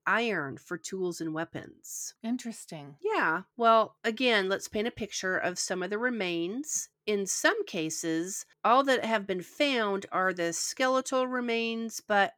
iron for tools and weapons. Interesting. Yeah. Well, again, let's paint a picture of some of the remains. In some cases, all that have been found are the skeletal remains, but